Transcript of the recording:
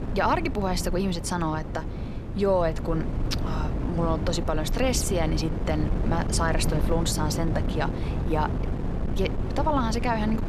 Ja arkipuheessa, kun ihmiset sanoo, että – joo, että kun mulla on ollut tosi paljon stressiä, niin sitten mä sairastuin flunssaan sen takia – ja tavallaan se käy ihan niin